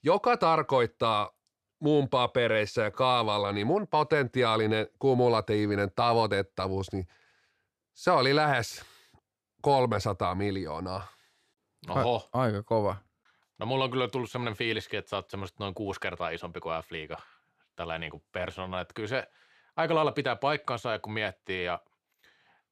joka tarkoittaa muun papereissa ja kaavalla, niin mun potentiaalinen kumulatiivinen tavoitettavuus, niin se oli lähes 300 miljoonaa. Oho. Aika kova. No mulla on kyllä tullut semmoinen fiilis, että sä oot semmoista noin kuusi kertaa isompi kuin F-liiga, tällainen niin persona, että kyllä se aika lailla pitää paikkaansa, kun miettii, ja